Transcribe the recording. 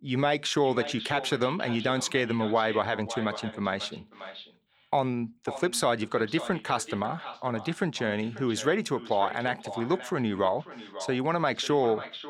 you make sure that you capture them and you don't scare them away by having too much information. On the flip side, you've got a different customer on a different journey who is ready to apply and actively look for a new role. So you want to make sure